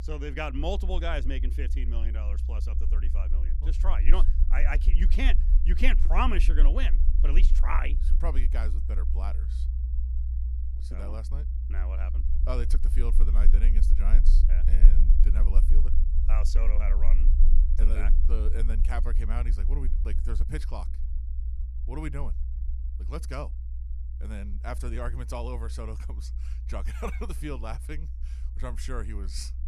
so they've got multiple guys making fifteen million dollars plus up to thirty-five million. Well, Just try. You don't. I. I. Can, you can't. You can't promise you're going to win, but at least try. Should probably get guys with better bladders. What's that, See that last night. Now nah, what happened? Oh, they took the field for the ninth inning against the Giants. Yeah. and didn't have a left fielder. Oh, uh, Soto had a run. To and then the, the and then capper came out and he's like, "What are we like?" There's a pitch clock. What are we doing? Like, let's go. And then after the arguments all over, Soto comes jogging out of the field laughing, which I'm sure he was.